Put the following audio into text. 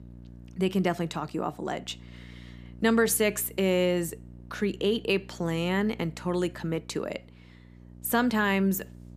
they can definitely talk you off a ledge. Number 6 is create a plan and totally commit to it. Sometimes